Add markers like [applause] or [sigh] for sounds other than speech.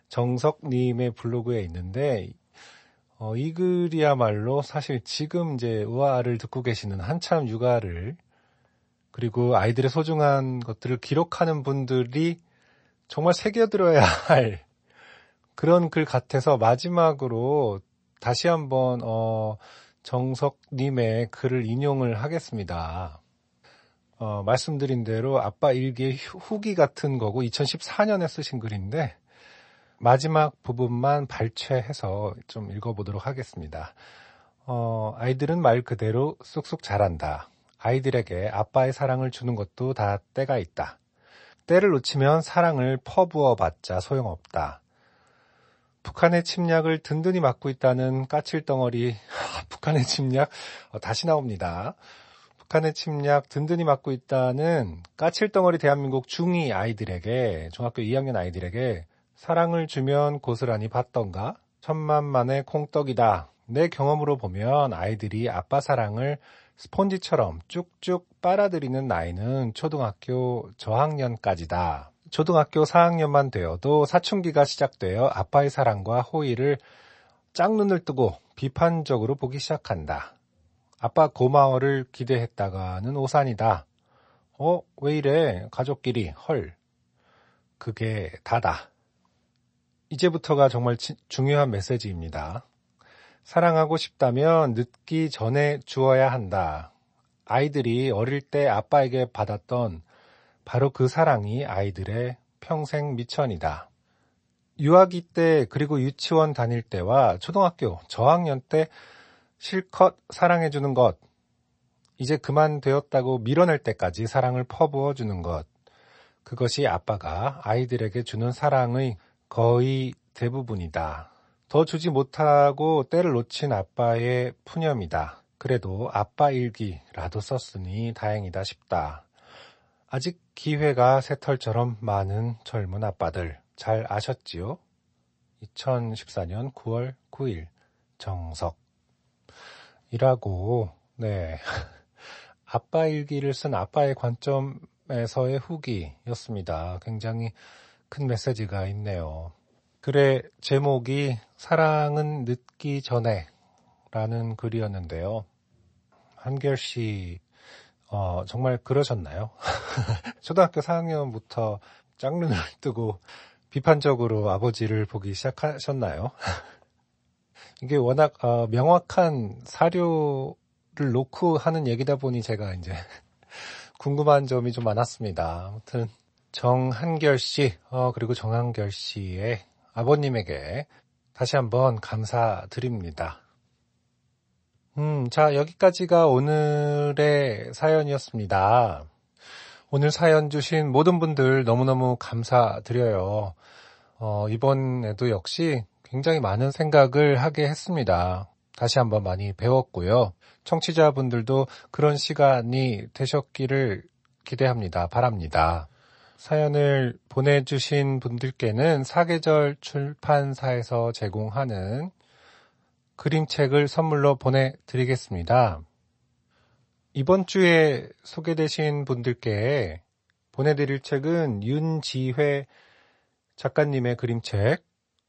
정석님의 블로그에 있는데 어, 이 글이야말로 사실 지금 이제 우아를 듣고 계시는 한참 육아를 그리고 아이들의 소중한 것들을 기록하는 분들이 정말 새겨들어야 할 그런 글 같아서 마지막으로 다시 한번 어, 정석 님의 글을 인용을 하겠습니다. 어, 말씀드린 대로 아빠 일기 후기 같은 거고 2014년에 쓰신 글인데 마지막 부분만 발췌해서 좀 읽어보도록 하겠습니다. 어, 아이들은 말 그대로 쑥쑥 자란다. 아이들에게 아빠의 사랑을 주는 것도 다 때가 있다. 때를 놓치면 사랑을 퍼부어봤자 소용없다. 북한의 침략을 든든히 막고 있다는 까칠덩어리, 북한의 침략, 어, 다시 나옵니다. 북한의 침략 든든히 막고 있다는 까칠덩어리 대한민국 중2 아이들에게, 중학교 2학년 아이들에게 사랑을 주면 고스란히 받던가, 천만만의 콩떡이다. 내 경험으로 보면 아이들이 아빠 사랑을 스폰지처럼 쭉쭉 빨아들이는 나이는 초등학교 저학년까지다. 초등학교 4학년만 되어도 사춘기가 시작되어 아빠의 사랑과 호의를 짝 눈을 뜨고 비판적으로 보기 시작한다. 아빠 고마워를 기대했다가는 오산이다. 어왜 이래? 가족끼리 헐. 그게 다다. 이제부터가 정말 지, 중요한 메시지입니다. 사랑하고 싶다면 늦기 전에 주어야 한다. 아이들이 어릴 때 아빠에게 받았던 바로 그 사랑이 아이들의 평생 미천이다. 유아기 때, 그리고 유치원 다닐 때와 초등학교, 저학년 때 실컷 사랑해 주는 것. 이제 그만 되었다고 밀어낼 때까지 사랑을 퍼부어 주는 것. 그것이 아빠가 아이들에게 주는 사랑의 거의 대부분이다. 더 주지 못하고 때를 놓친 아빠의 푸념이다. 그래도 아빠 일기라도 썼으니 다행이다 싶다. 아직 기회가 새털처럼 많은 젊은 아빠들 잘 아셨지요. 2014년 9월 9일 정석. 이라고 네. [laughs] 아빠 일기를 쓴 아빠의 관점에서의 후기였습니다. 굉장히 큰 메시지가 있네요. 그래 제목이 사랑은 늦기 전에 라는 글이었는데요. 한결 씨어 정말 그러셨나요? [laughs] 초등학교 4학년부터 짝눈을 뜨고 비판적으로 아버지를 보기 시작하셨나요? [laughs] 이게 워낙 어, 명확한 사료를 놓고 하는 얘기다 보니 제가 이제 [laughs] 궁금한 점이 좀 많았습니다. 아무튼 정한결 씨, 어 그리고 정한결 씨의 아버님에게 다시 한번 감사드립니다. 음, 자, 여기까지가 오늘의 사연이었습니다. 오늘 사연 주신 모든 분들 너무너무 감사드려요. 어, 이번에도 역시 굉장히 많은 생각을 하게 했습니다. 다시 한번 많이 배웠고요. 청취자분들도 그런 시간이 되셨기를 기대합니다. 바랍니다. 사연을 보내주신 분들께는 사계절 출판사에서 제공하는 그림책을 선물로 보내드리겠습니다. 이번 주에 소개되신 분들께 보내드릴 책은 윤지회 작가님의 그림책,